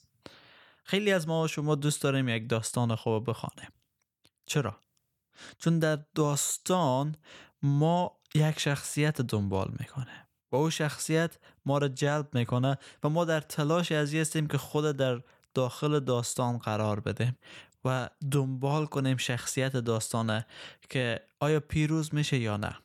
خیلی از ما و شما دوست داریم یک داستان خوب بخوانیم. چرا چون در داستان ما یک شخصیت دنبال میکنه و او شخصیت ما را جلب میکنه و ما در تلاش از هستیم که خود در داخل داستان قرار بده و دنبال کنیم شخصیت داستانه که آیا پیروز میشه یا نه